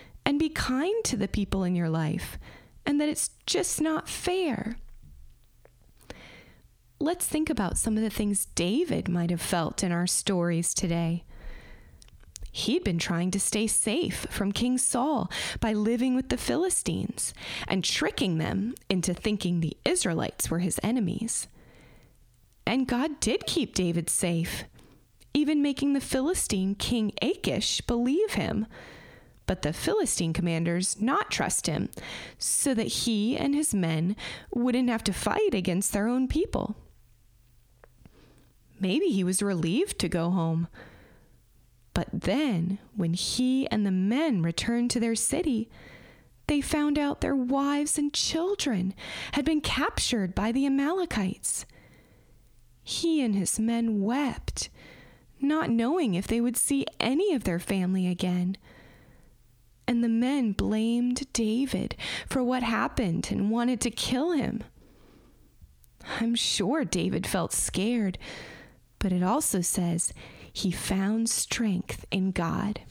and be kind to the people in your life, and that it's just not fair. Let's think about some of the things David might have felt in our stories today. He'd been trying to stay safe from King Saul by living with the Philistines and tricking them into thinking the Israelites were his enemies. And God did keep David safe, even making the Philistine King Achish believe him, but the Philistine commanders not trust him so that he and his men wouldn't have to fight against their own people. Maybe he was relieved to go home. But then, when he and the men returned to their city, they found out their wives and children had been captured by the Amalekites. He and his men wept, not knowing if they would see any of their family again. And the men blamed David for what happened and wanted to kill him. I'm sure David felt scared. But it also says he found strength in God.